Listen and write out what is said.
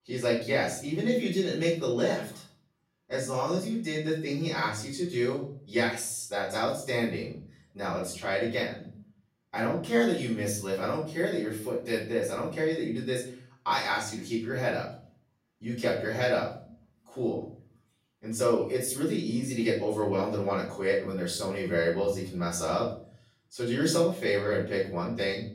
he's like, Yes, even if you didn't make the lift, as long as you did the thing he asked you to do, yes, that's outstanding. Now let's try it again. I don't care that you mislift. I don't care that your foot did this. I don't care that you did this. I asked you to keep your head up. You kept your head up. Cool. And so it's really easy to get overwhelmed and want to quit when there's so many variables that you can mess up. So do yourself a favor and pick one thing.